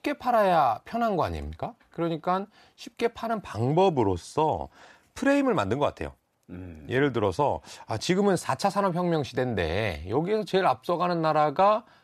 팔아야 편한 거 아닙니까 그러니까 쉽게 파는 방법으로써 프레임을 만든 것 같아요 음. 예를 들어서 아 지금은 (4차) 산업혁명 시대인데 여기에서 제일 앞서가는 나라가